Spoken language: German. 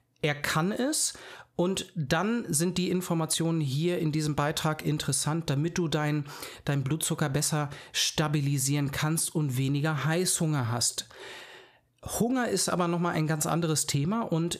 Er kann es. Und dann sind die Informationen hier in diesem Beitrag interessant, damit du deinen dein Blutzucker besser stabilisieren kannst und weniger Heißhunger hast. Hunger ist aber nochmal ein ganz anderes Thema und